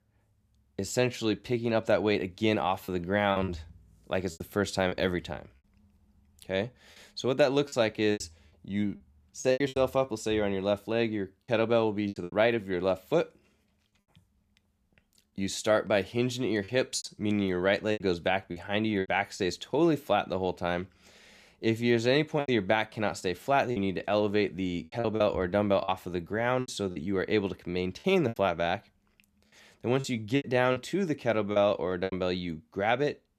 essentially picking up that weight again off of the ground like it's the first time every time okay so what that looks like is you set yourself up let's we'll say you're on your left leg your kettlebell will be to the right of your left foot you start by hinging at your hips, meaning your right leg goes back behind you. Your back stays totally flat the whole time. If there's any point that your back cannot stay flat, then you need to elevate the kettlebell or dumbbell off of the ground so that you are able to maintain the flat back. Then once you get down to the kettlebell or dumbbell, you grab it